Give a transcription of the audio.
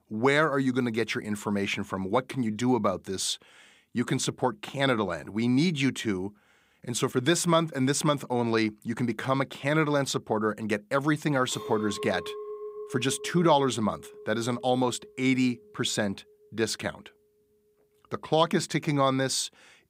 Where are you going to get your information from? What can you do about this? You can support Canada land. We need you to. And so for this month and this month only, you can become a Canada land supporter and get everything our supporters get for just $2 a month. That is an almost 80% discount. The clock is ticking on this.